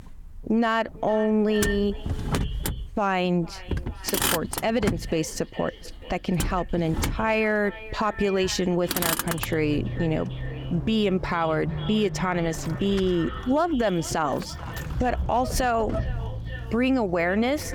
not only find supports evidence-based supports that can help an entire population within our country you know be empowered be autonomous be love themselves but also bring awareness